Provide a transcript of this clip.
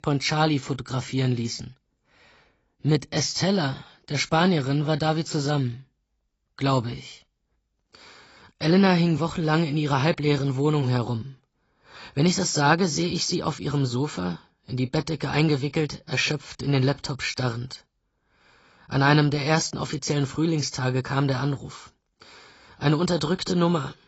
Charlie fotografieren ließen. Mit Estella, der Spanierin, war David zusammen, glaube ich. Elena hing wochenlang in ihrer halbleeren Wohnung herum. Wenn ich das sage, sehe ich sie auf ihrem Sofa in die Bettdecke eingewickelt, erschöpft in den Laptop starrend. An einem der ersten offiziellen Frühlingstage kam der Anruf eine unterdrückte Nummer,